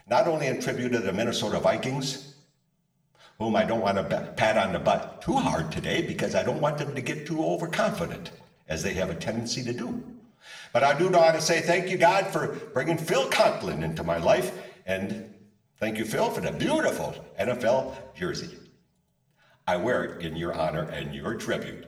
not only in tribute to the Minnesota Vikings, whom I don't want to bat- pat on the butt too hard today because I don't want them to get too overconfident, as they have a tendency to do. But I do want to say thank you, God, for bringing Phil Conklin into my life, and thank you, Phil, for the beautiful NFL jersey. I wear it in your honor and your tribute